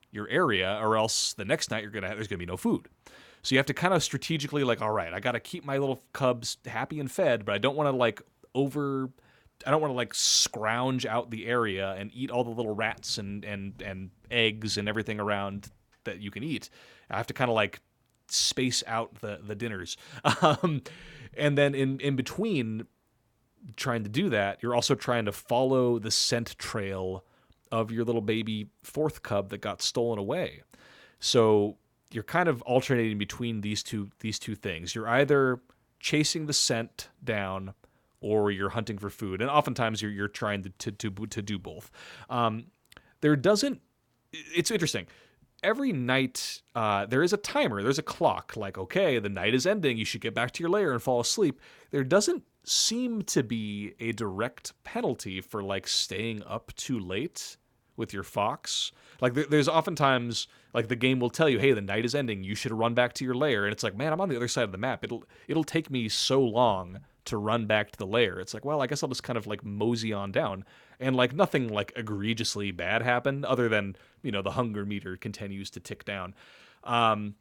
your area or else the next night you're going to there's going to be no food so you have to kind of strategically like all right i got to keep my little cubs happy and fed but i don't want to like over i don't want to like scrounge out the area and eat all the little rats and and and eggs and everything around that you can eat i have to kind of like space out the the dinners um and then in in between trying to do that you're also trying to follow the scent trail of your little baby fourth cub that got stolen away so you're kind of alternating between these two these two things you're either chasing the scent down or you're hunting for food and oftentimes you're, you're trying to, to to to do both um there doesn't it's interesting every night uh there is a timer there's a clock like okay the night is ending you should get back to your lair and fall asleep there doesn't seem to be a direct penalty for like staying up too late with your fox. Like there's oftentimes like the game will tell you, hey, the night is ending. You should run back to your lair, and it's like, man, I'm on the other side of the map. It'll it'll take me so long to run back to the lair. It's like, well, I guess I'll just kind of like mosey on down and like nothing like egregiously bad happened other than, you know, the hunger meter continues to tick down. Um